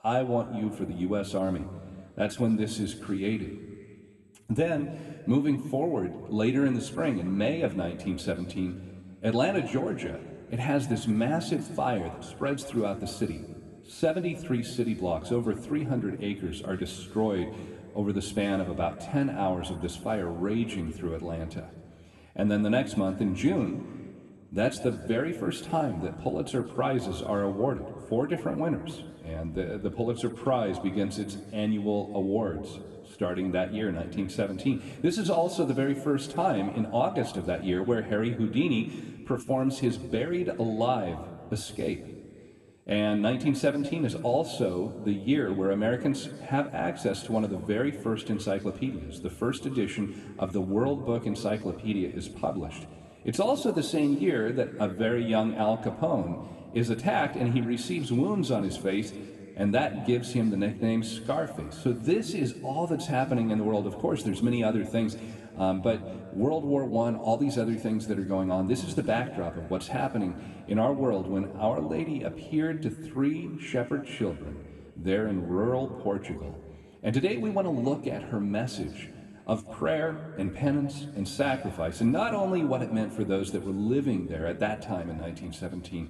I want you for the U.S. Army, that's when this is created. Then, moving forward later in the spring, in May of 1917, Atlanta, Georgia, it has this massive fire that spreads throughout the city. 73 city blocks, over 300 acres, are destroyed over the span of about 10 hours of this fire raging through Atlanta. And then the next month, in June, that's the very first time that Pulitzer Prizes are awarded. Four different winners. And the, the Pulitzer Prize begins its annual awards starting that year, 1917. This is also the very first time in August of that year where Harry Houdini performs his buried alive escape. And 1917 is also the year where Americans have access to one of the very first encyclopedias. The first edition of the World Book Encyclopedia is published. It's also the same year that a very young Al Capone is attacked and he receives wounds on his face, and that gives him the nickname Scarface. So this is all that's happening in the world, of course, there's many other things. Um, but World War I, all these other things that are going on, this is the backdrop of what's happening in our world when our lady appeared to three shepherd children, there in rural Portugal. And today we want to look at her message of prayer and penance and sacrifice and not only what it meant for those that were living there at that time in 1917